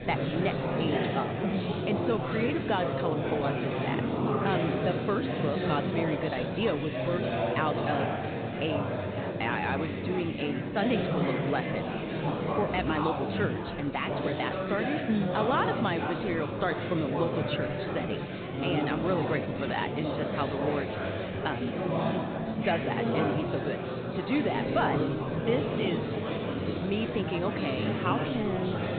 that next age up? Mm -hmm. And so, Creative God, Colorful Us, is that Um, the first book, God's Very Good Idea, was birthed out of a I I was doing a Sunday school lesson for at my local church and that's where that started. Mm. A lot of my material starts from the local church setting and I'm really grateful for that and just how the Lord um does that and he's so good to do that. But this is me thinking, okay, how can